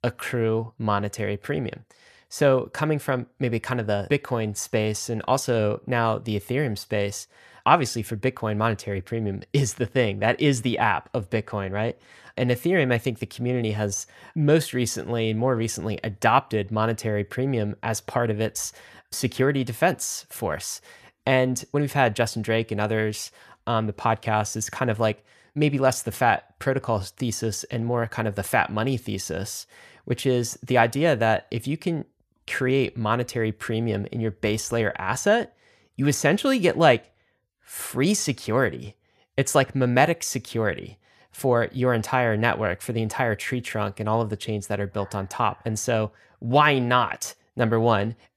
accrue monetary premium. So coming from maybe kind of the Bitcoin space and also now the Ethereum space, obviously for Bitcoin, monetary premium is the thing. That is the app of Bitcoin, right? And Ethereum, I think the community has most recently and more recently adopted monetary premium as part of its security defense force. And when we've had Justin Drake and others on the podcast, it's kind of like maybe less the fat protocol thesis and more kind of the fat money thesis, which is the idea that if you can Create monetary premium in your base layer asset, you essentially get like free security. It's like memetic security for your entire network, for the entire tree trunk and all of the chains that are built on top. And so, why not? Number one.